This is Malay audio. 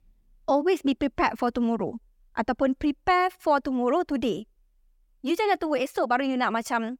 Always be prepared for tomorrow. Ataupun prepare for tomorrow today. You jangan tunggu esok baru you nak macam